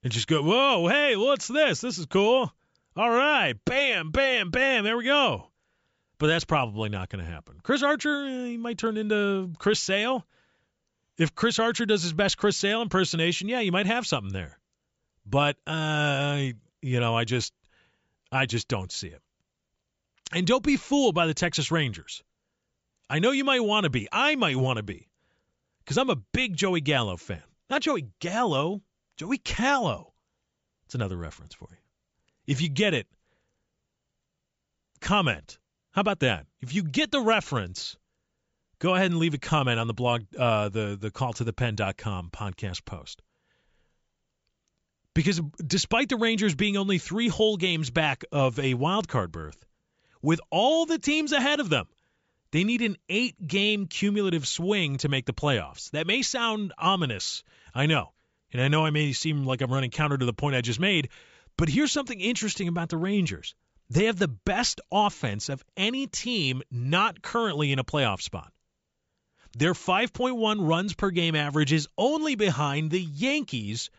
and just go, whoa, hey, what's this? This is cool. All right. Bam, bam, bam. There we go. But that's probably not going to happen. Chris Archer, he might turn into Chris Sale. If Chris Archer does his best Chris Sale impersonation, yeah, you might have something there. But, uh, you know, I just i just don't see it and don't be fooled by the texas rangers i know you might want to be i might want to be because i'm a big joey gallo fan not joey gallo joey gallo it's another reference for you if you get it comment how about that if you get the reference go ahead and leave a comment on the blog uh, the call to the calltothepen.com podcast post because despite the Rangers being only three whole games back of a wildcard berth, with all the teams ahead of them, they need an eight game cumulative swing to make the playoffs. That may sound ominous, I know. And I know I may seem like I'm running counter to the point I just made. But here's something interesting about the Rangers they have the best offense of any team not currently in a playoff spot. Their 5.1 runs per game average is only behind the Yankees